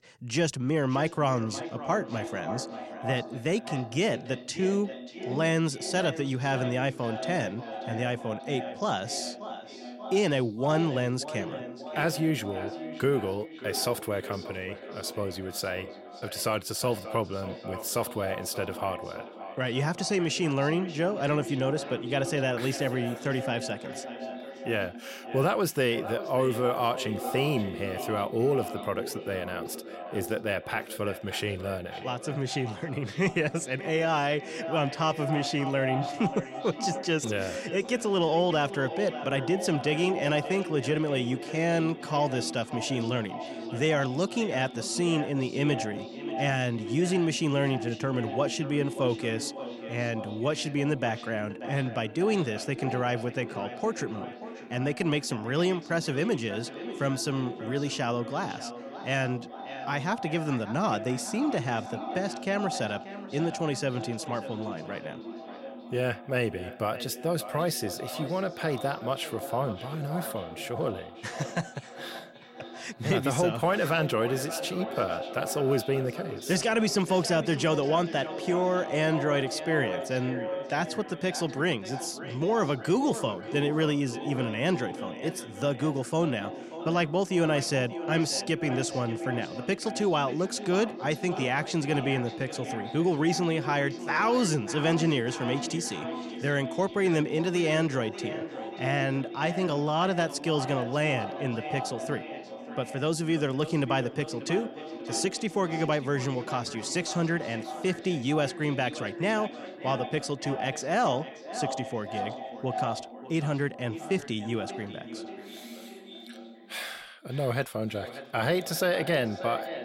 just mere microns apart my friends that they can get the two lens setup that you have in the iPhone 10 and the iPhone 8 plus in a one lens camera as usual google a software company i suppose you would say have decided to solve the problem with software instead of hardware right you have to say machine learning joe i don't know if you noticed but you got to say that at least every 35 seconds yeah well that was the the overarching theme here throughout all of the products that they announced is that they're packed full of machine learning. Lots of machine learning, yes, and AI on top of machine learning which is just yeah. it gets a little old after a bit, but I did some digging and I think legitimately you can call this stuff machine learning. They are looking at the scene in the imagery and using machine learning to determine what should be in focus and what should be in the background and by doing this they can derive what they call portrait mode. And they can make some really impressive images from some really shallow glass. And I have to give them the nod. They seem to have the best camera setup in the 2017 smartphone line right now. Yeah, maybe, but just those prices, if you want to pay that much for a phone, buy an iPhone, surely. Maybe yeah, the so. whole point of Android is it's cheaper. That's always been the case. There's got to be some folks out there, Joe, that want that pure Android experience. And that's what the Pixel brings. It's more of a Google phone than it really is even an Android phone. It's the Google phone now. But like both you and I said, I'm skipping this one for now. The Pixel 2, while it looks good, I think the action's going to be in the Pixel 3. Google recently hired thousands of engineers from HTC, they're incorporating them into the Android team. And I think a lot of that skill is going to land in the Pixel 3. But for those of you that are looking to buy the Pixel Two, the 64 gigabyte version will cost you 650 US greenbacks right now, while the Pixel Two XL 64 gig will cost 850 US greenbacks. And no headphone jack. I hate to say it again, but